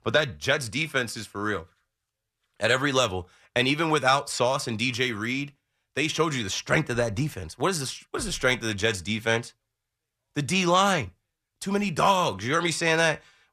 But that Jets defense is for real at every level. And even without Sauce and DJ Reed, they showed you the strength of that defense. What is the, what is the strength of the Jets defense? The D-line. Too many dogs. You heard me saying that